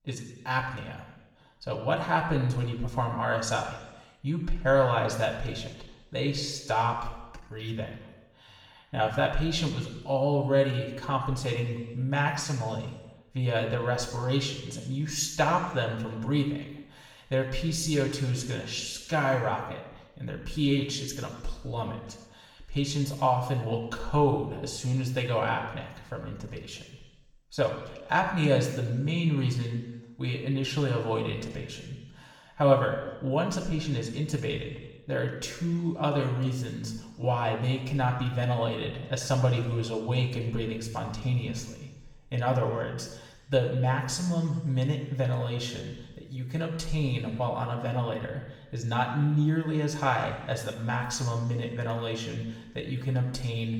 is apnea. So, what happens when you perform RSI? You paralyze that patient, they stop breathing. Now, if that patient was already compensating maximally via the respirations and you stop them from breathing, their PCO2 is going to skyrocket and their pH is going to plummet. Patients often will code as soon as they go apneic from intubation. So, apnea is the main reason we initially avoid intubation. However, once a patient is intubated, there are two other reasons why they cannot be ventilated as somebody who is awake and breathing spontaneously. In other words, the maximum minute ventilation that you can obtain while on a ventilator is not nearly as high as the maximum minute ventilation that you can obtain